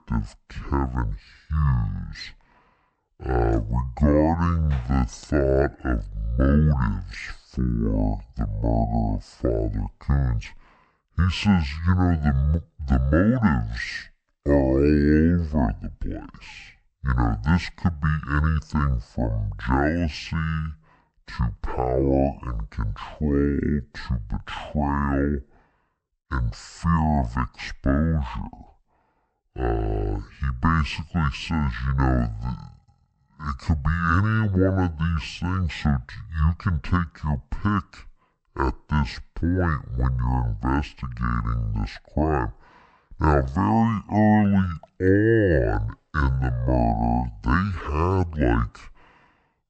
Kevin Hughes uh, regarding the thought of motives for the murder of Father Coons. He says, you know, the the motives are all over the place. You know, this could be anything from jealousy to power and control to betrayal and fear of exposure. Uh, he basically says, you know, the, it could be any one of these things. So t- you can take your pick at this point when you're investigating this crime now very early on in the murder they had like